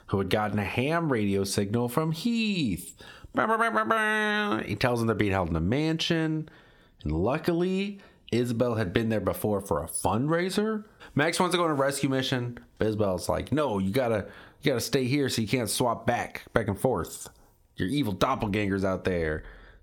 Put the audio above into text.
who had gotten a ham radio signal from heath he tells them they're being held in a mansion, and luckily Isabel had been there before for a fundraiser. Max wants to go on a rescue mission. But Isabel's like, "No, you gotta, you gotta stay here, so you can't swap back, back and forth. you Your evil doppelgangers out there."